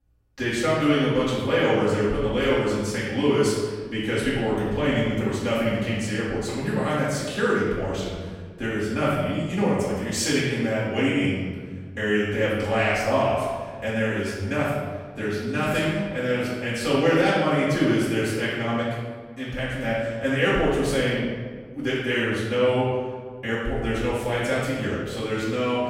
they stopped doing a bunch of layovers. They were putting the layovers in St. Louis because people were complaining that there was nothing in the Kansas City airport. So when you're behind that security portion, there is nothing. You, you know what it's like that you're sitting in that waiting area that they have glassed off, and there is nothing. There's nothing, yeah. and there's and so where that money too is, there's economic impact from that. And the airports were saying there's no airport there's no flights out to europe so there's no